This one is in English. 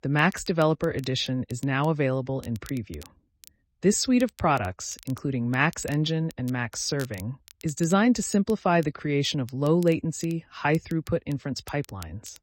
the Max Developer Edition is now available in preview. This suite of products, including Max Engine and Max Serving, is designed to simplify the creation of low latency, high throughput inference pipelines.